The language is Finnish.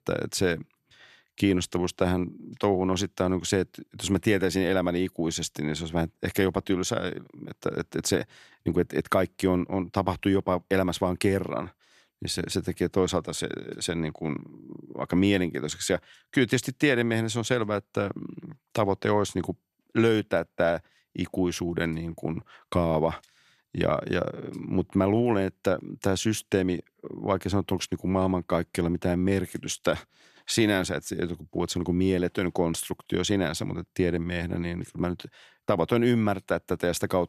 että, että, se... Kiinnostavuus tähän touhuun osittain on se, niin, että, että jos mä tietäisin elämän ikuisesti, niin se olisi ehkä jopa tylsää, että, että kaikki on, on tapahtuu jopa elämässä vain kerran. Se, se, tekee toisaalta sen se niin kuin aika mielenkiintoiseksi. Ja kyllä tietysti tiedemiehenä se on selvää, että tavoite olisi niin kuin löytää tämä ikuisuuden niin kuin kaava. Ja, ja, mutta mä luulen, että tämä systeemi, vaikka sanotaanko onko niin kuin maailman mitään merkitystä, sinänsä, että kun puhut, se on mieletön konstruktio sinänsä, mutta että tiedemiehenä, niin että mä nyt tavoitan ymmärtää että ja